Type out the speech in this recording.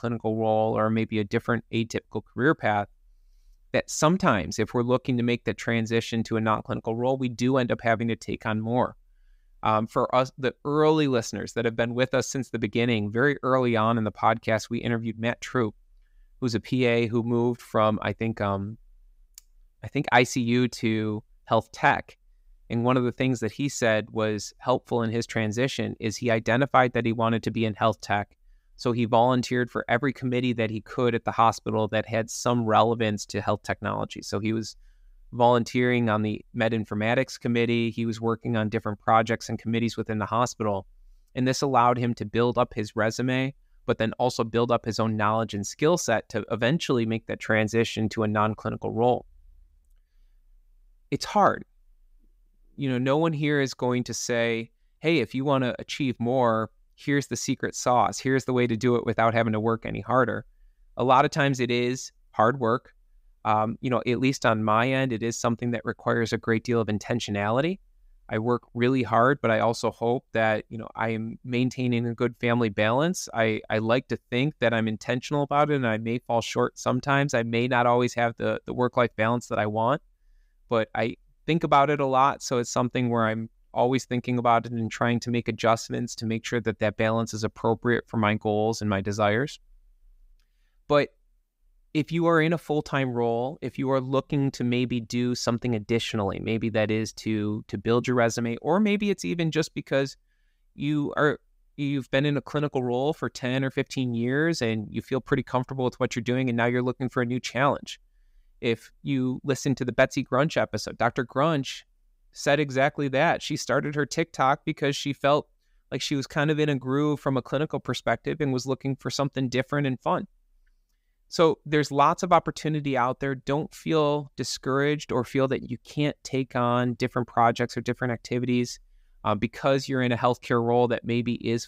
role or maybe a different atypical career path that sometimes if we're looking to make the transition to a non-clinical role we do end up having to take on more um, for us the early listeners that have been with us since the beginning very early on in the podcast we interviewed matt troop who's a pa who moved from i think um, i think icu to health tech and one of the things that he said was helpful in his transition is he identified that he wanted to be in health tech. So he volunteered for every committee that he could at the hospital that had some relevance to health technology. So he was volunteering on the Med Informatics Committee. He was working on different projects and committees within the hospital. And this allowed him to build up his resume, but then also build up his own knowledge and skill set to eventually make that transition to a non clinical role. It's hard you know no one here is going to say hey if you want to achieve more here's the secret sauce here's the way to do it without having to work any harder a lot of times it is hard work um, you know at least on my end it is something that requires a great deal of intentionality i work really hard but i also hope that you know i am maintaining a good family balance I, I like to think that i'm intentional about it and i may fall short sometimes i may not always have the the work life balance that i want but i think about it a lot so it's something where I'm always thinking about it and trying to make adjustments to make sure that that balance is appropriate for my goals and my desires but if you are in a full-time role if you are looking to maybe do something additionally maybe that is to to build your resume or maybe it's even just because you are you've been in a clinical role for 10 or 15 years and you feel pretty comfortable with what you're doing and now you're looking for a new challenge if you listen to the Betsy Grunch episode, Dr. Grunch said exactly that. She started her TikTok because she felt like she was kind of in a groove from a clinical perspective and was looking for something different and fun. So there's lots of opportunity out there. Don't feel discouraged or feel that you can't take on different projects or different activities uh, because you're in a healthcare role that maybe is